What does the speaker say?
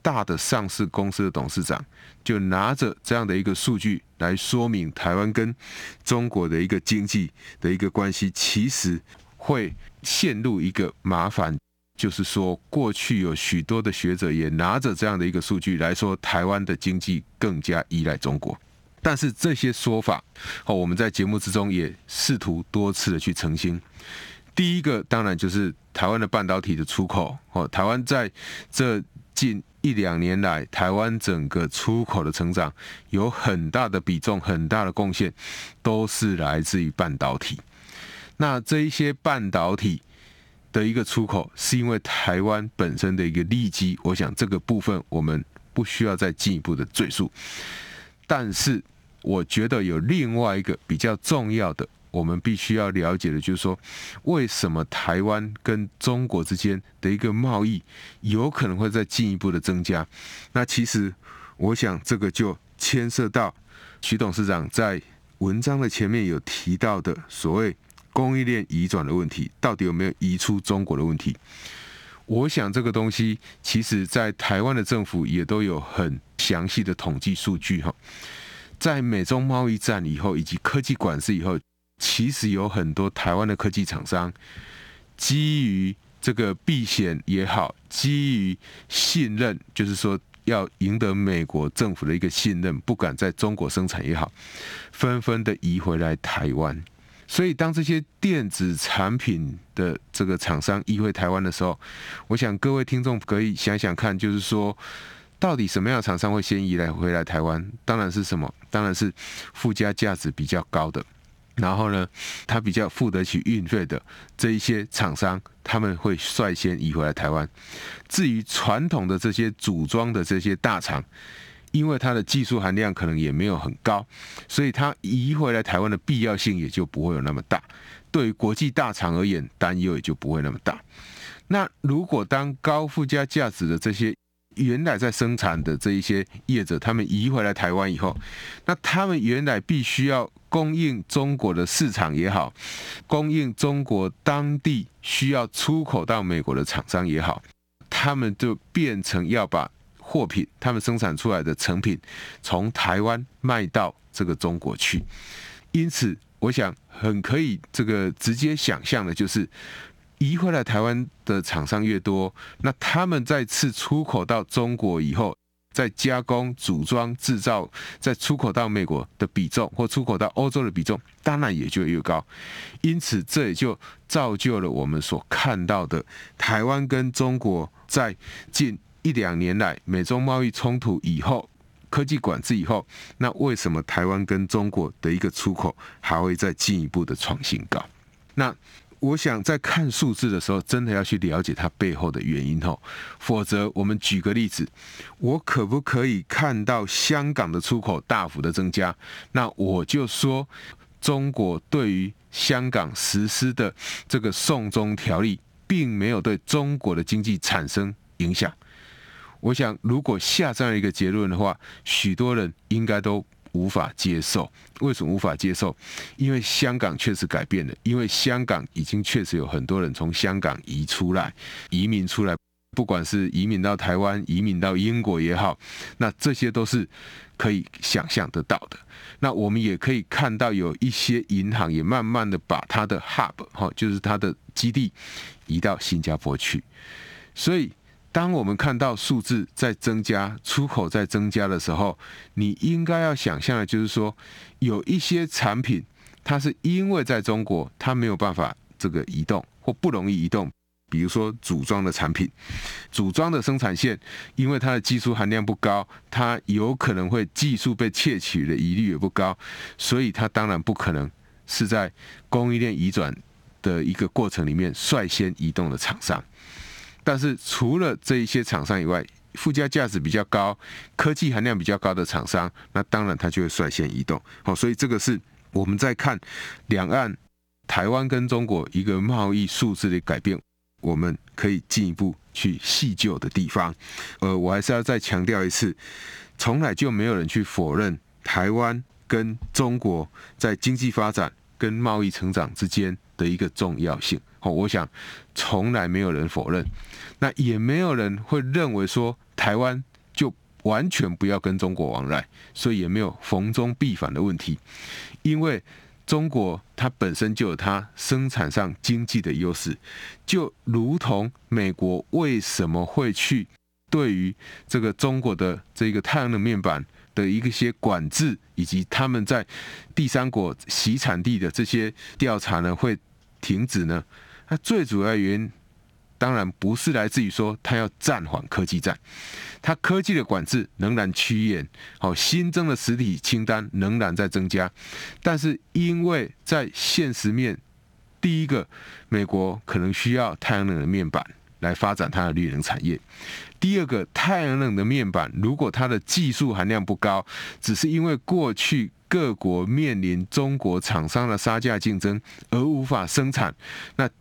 大的上市公司的董事长，就拿着这样的一个数据来说明台湾跟中国的一个经济的一个关系，其实会陷入一个麻烦。就是说，过去有许多的学者也拿着这样的一个数据来说，台湾的经济更加依赖中国。但是这些说法，我们在节目之中也试图多次的去澄清。第一个当然就是台湾的半导体的出口哦，台湾在这近一两年来，台湾整个出口的成长有很大的比重、很大的贡献，都是来自于半导体。那这一些半导体的一个出口，是因为台湾本身的一个利基，我想这个部分我们不需要再进一步的赘述。但是我觉得有另外一个比较重要的。我们必须要了解的，就是说，为什么台湾跟中国之间的一个贸易有可能会再进一步的增加？那其实我想，这个就牵涉到徐董事长在文章的前面有提到的所谓供应链移转的问题，到底有没有移出中国的问题？我想这个东西，其实在台湾的政府也都有很详细的统计数据，哈。在美中贸易战以后，以及科技管制以后。其实有很多台湾的科技厂商，基于这个避险也好，基于信任，就是说要赢得美国政府的一个信任，不敢在中国生产也好，纷纷的移回来台湾。所以，当这些电子产品的这个厂商移回台湾的时候，我想各位听众可以想想看，就是说到底什么样的厂商会先移来回来台湾？当然是什么？当然是附加价值比较高的。然后呢，它比较付得起运费的这一些厂商，他们会率先移回来台湾。至于传统的这些组装的这些大厂，因为它的技术含量可能也没有很高，所以它移回来台湾的必要性也就不会有那么大，对于国际大厂而言，担忧也就不会那么大。那如果当高附加价值的这些原来在生产的这一些业者，他们移回来台湾以后，那他们原来必须要供应中国的市场也好，供应中国当地需要出口到美国的厂商也好，他们就变成要把货品，他们生产出来的成品从台湾卖到这个中国去。因此，我想很可以这个直接想象的就是，移回来台湾的厂商越多，那他们再次出口到中国以后。在加工、组装、制造、在出口到美国的比重，或出口到欧洲的比重，当然也就越高。因此，这也就造就了我们所看到的台湾跟中国在近一两年来美中贸易冲突以后、科技管制以后，那为什么台湾跟中国的一个出口还会再进一步的创新高？那我想在看数字的时候，真的要去了解它背后的原因吼，否则我们举个例子。我可不可以看到香港的出口大幅的增加？那我就说，中国对于香港实施的这个送中条例，并没有对中国的经济产生影响。我想，如果下这样一个结论的话，许多人应该都无法接受。为什么无法接受？因为香港确实改变了，因为香港已经确实有很多人从香港移出来，移民出来。不管是移民到台湾、移民到英国也好，那这些都是可以想象得到的。那我们也可以看到，有一些银行也慢慢的把它的 hub，就是它的基地移到新加坡去。所以，当我们看到数字在增加、出口在增加的时候，你应该要想象的就是说，有一些产品它是因为在中国它没有办法这个移动或不容易移动。比如说组装的产品，组装的生产线，因为它的技术含量不高，它有可能会技术被窃取的疑虑也不高，所以它当然不可能是在供应链移转的一个过程里面率先移动的厂商。但是除了这一些厂商以外，附加价值比较高、科技含量比较高的厂商，那当然它就会率先移动。好，所以这个是我们在看两岸台湾跟中国一个贸易数字的改变。我们可以进一步去细究的地方，呃，我还是要再强调一次，从来就没有人去否认台湾跟中国在经济发展跟贸易成长之间的一个重要性。好、哦，我想从来没有人否认，那也没有人会认为说台湾就完全不要跟中国往来，所以也没有逢中必反的问题，因为中国它本身就有它生产上经济的优势。就如同美国为什么会去对于这个中国的这个太阳能面板的一个些管制，以及他们在第三国洗产地的这些调查呢，会停止呢？最主要原因当然不是来自于说他要暂缓科技战，他科技的管制仍然趋严，好、哦、新增的实体清单仍然在增加，但是因为在现实面，第一个。美国可能需要太阳能的面板来发展它的绿能产业。第二个，太阳能的面板如果它的技术含量不高，只是因为过去各国面临中国厂商的杀价竞争而无法生产，那